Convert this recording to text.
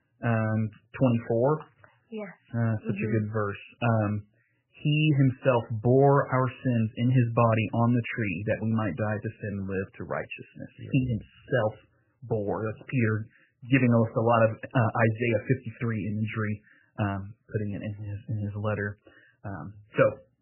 um, 24. Yes. Uh, such mm-hmm. a good verse. Um, he himself bore our sins in his body on the tree that we might die to sin and live to righteousness. Yeah. He himself bore. That's Peter giving us a lot of uh, Isaiah 53 imagery, um, putting it in his in his letter. Um, so